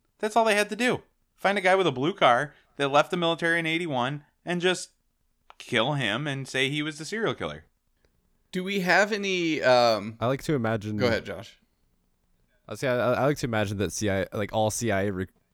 That's all they had to do: find a guy with a blue car that left the military in '81 and just kill him and say he was the serial killer. Do we have any? Um... I like to imagine. Go ahead, Josh. I like to imagine that CIA, like all CIA. Rec-